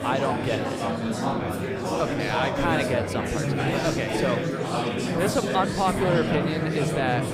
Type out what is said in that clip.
i don't get it okay i kind of get some parts of it but okay so this unpopular opinion is that